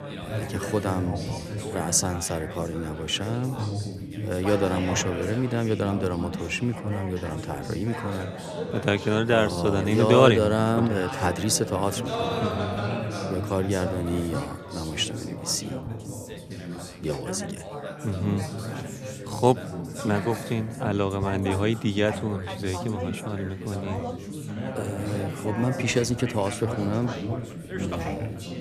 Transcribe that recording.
کنم اگه خودم رأسا سر کاری نباشم یا دارم مشاوره میدم یا دارم دراماتورژی میکنم یا دارم طراحی میکنم و در کنار درس دادن اینو داریم. دارم تدریس تئاتر میکنم مم. یا کارگردانی یا نمایشنامه‌نویسی یا بازیگری خب نگفتین علاقه مندی های دیگه تون چیزایی که باهاش حال میکنین خب من پیش از این که تا خونم، بخونم